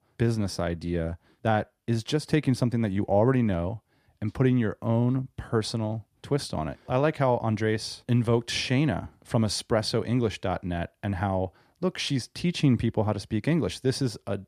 business idea that is just taking something that you already know and putting your own personal Twist on it. I like how Andres invoked Shayna from espressoenglish.net and how, look, she's teaching people how to speak English. This is a